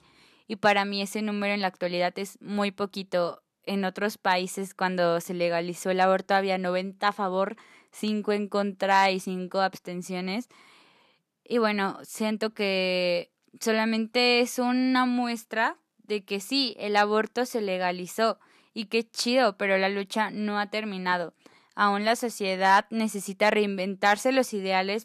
Y para mí ese número en la actualidad es muy poquito. En otros países cuando se legalizó el aborto había 90 a favor, 5 en contra y 5 abstenciones. Y bueno, siento que solamente es una muestra de que sí el aborto se legalizó y qué chido, pero la lucha no ha terminado. Aún la sociedad necesita reinventarse los ideales